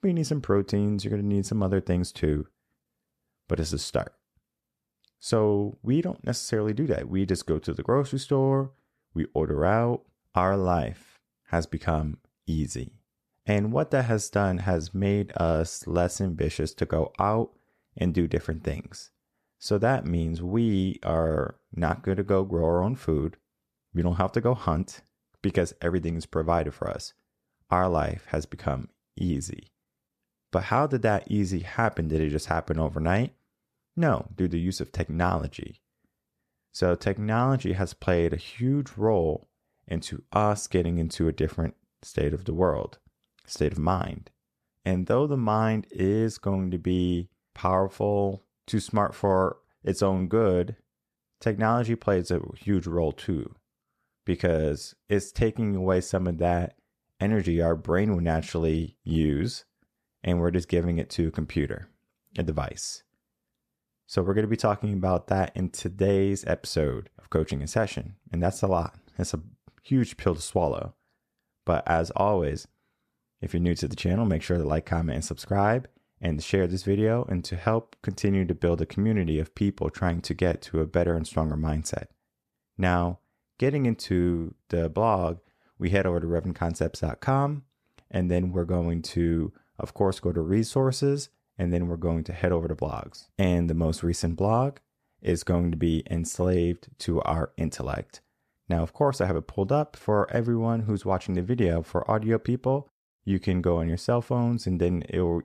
you need some proteins. You're gonna need some other things too. But it's a start. So we don't necessarily do that. We just go to the grocery store, we order out. Our life has become easy. And what that has done has made us less ambitious to go out and do different things so that means we are not going to go grow our own food we don't have to go hunt because everything is provided for us our life has become easy but how did that easy happen did it just happen overnight no through the use of technology so technology has played a huge role into us getting into a different state of the world state of mind and though the mind is going to be powerful too smart for its own good, technology plays a huge role too, because it's taking away some of that energy our brain would naturally use, and we're just giving it to a computer, a device. So, we're gonna be talking about that in today's episode of Coaching a Session. And that's a lot, that's a huge pill to swallow. But as always, if you're new to the channel, make sure to like, comment, and subscribe. And share this video and to help continue to build a community of people trying to get to a better and stronger mindset. Now, getting into the blog, we head over to ReverendConcepts.com and then we're going to, of course, go to resources and then we're going to head over to blogs. And the most recent blog is going to be Enslaved to Our Intellect. Now, of course, I have it pulled up for everyone who's watching the video for audio people. You can go on your cell phones and then it will,